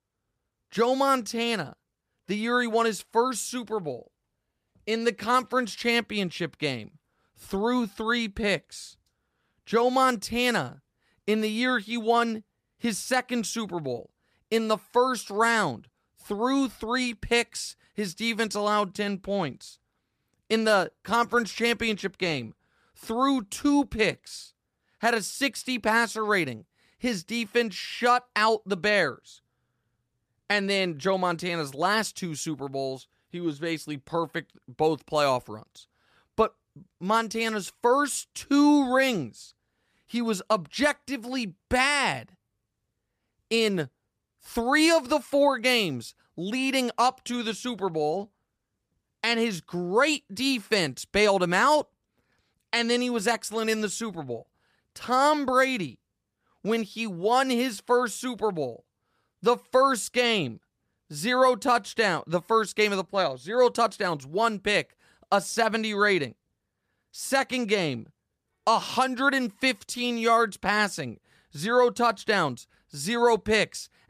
Joe Montana, the year he won his first Super Bowl in the conference championship game, threw three picks. Joe Montana, in the year he won his second Super Bowl in the first round, through 3 picks his defense allowed 10 points in the conference championship game through 2 picks had a 60 passer rating his defense shut out the bears and then Joe Montana's last two super bowls he was basically perfect both playoff runs but Montana's first two rings he was objectively bad in Three of the four games leading up to the Super Bowl, and his great defense bailed him out. And then he was excellent in the Super Bowl. Tom Brady, when he won his first Super Bowl, the first game, zero touchdown, the first game of the playoffs, zero touchdowns, one pick, a 70 rating. Second game, 115 yards passing, zero touchdowns, zero picks.